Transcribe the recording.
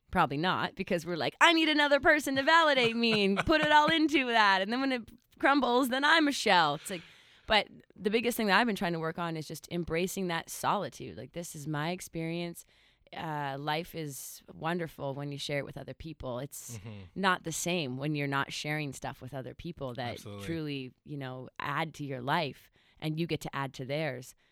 Probably not, because we're like, I need another person to validate me and put it all into that. And then when it crumbles, then I'm a shell. It's like but the biggest thing that I've been trying to work on is just embracing that solitude. Like this is my experience. Uh, life is wonderful when you share it with other people. It's mm-hmm. not the same when you're not sharing stuff with other people that Absolutely. truly, you know, add to your life and you get to add to theirs.